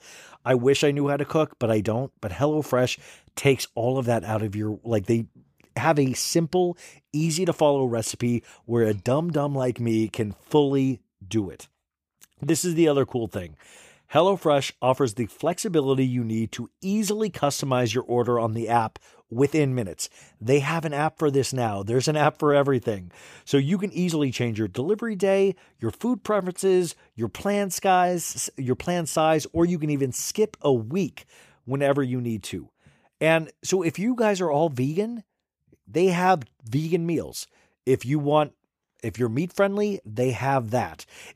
I wish I knew how to cook, but I don't, but hello fresh takes all of that out of your, like they have a simple, easy to follow recipe where a dumb, dumb, like me can fully do it. This is the other cool thing. HelloFresh offers the flexibility you need to easily customize your order on the app within minutes. They have an app for this now. There's an app for everything. So you can easily change your delivery day, your food preferences, your plan size, or you can even skip a week whenever you need to. And so if you guys are all vegan, they have vegan meals. If you want, if you're meat friendly, they have that.